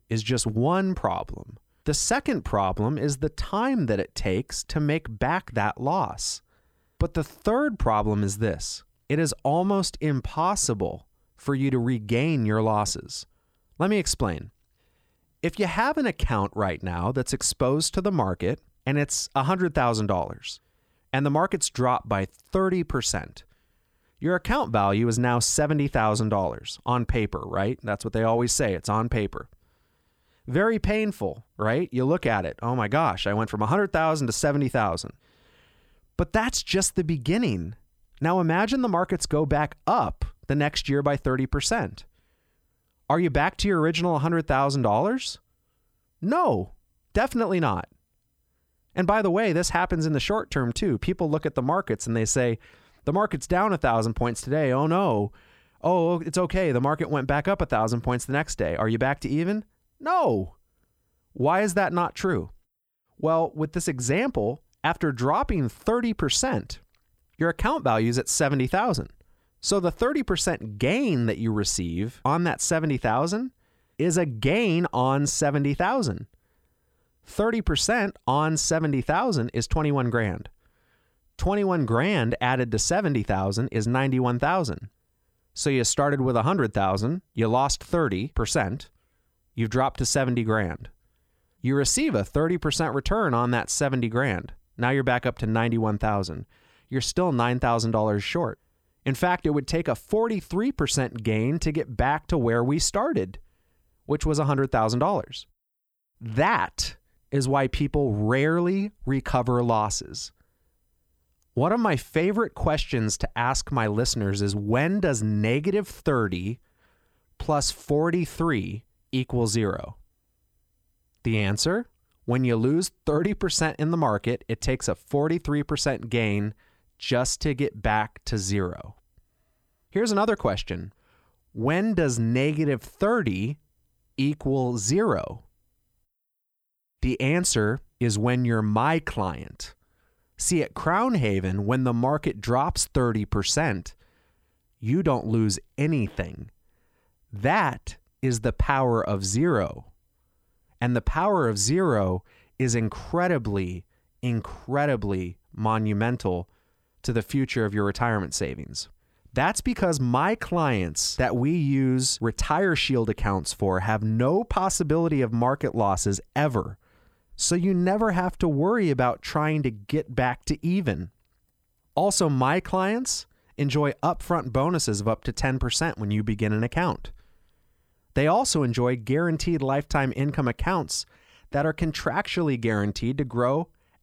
is just one problem. The second problem is the time that it takes to make back that loss. But the third problem is this it is almost impossible for you to regain your losses. Let me explain. If you have an account right now that's exposed to the market and it's $100,000 and the market's dropped by 30%, your account value is now $70,000 on paper, right? That's what they always say. It's on paper. Very painful, right? You look at it, oh my gosh, I went from $100,000 to $70,000. But that's just the beginning. Now imagine the markets go back up the next year by 30%. Are you back to your original $100,000? No, definitely not. And by the way, this happens in the short term too. People look at the markets and they say, the market's down 1,000 points today. Oh no. Oh, it's okay. The market went back up 1,000 points the next day. Are you back to even? No. Why is that not true? Well, with this example, after dropping 30%, your account value is at 70,000. So the 30% gain that you receive on that 70,000 is a gain on 70,000. 30% on 70,000 is 21 grand. 21 grand added to 70,000 is 91,000. So you started with 100,000, you lost 30%, you've dropped to 70 grand. You receive a 30% return on that 70 grand. Now you're back up to 91,000. You're still $9,000 short. In fact, it would take a 43% gain to get back to where we started, which was $100,000. That is why people rarely recover losses. One of my favorite questions to ask my listeners is when does negative 30 plus 43 equal zero? The answer when you lose 30% in the market, it takes a 43% gain just to get back to zero. Here's another question when does negative 30 equal zero? The answer is when you're my client. See, at Crown Haven, when the market drops 30%, you don't lose anything. That is the power of zero. And the power of zero is incredibly, incredibly monumental to the future of your retirement savings. That's because my clients that we use Retire Shield accounts for have no possibility of market losses ever. So, you never have to worry about trying to get back to even. Also, my clients enjoy upfront bonuses of up to 10% when you begin an account. They also enjoy guaranteed lifetime income accounts that are contractually guaranteed to grow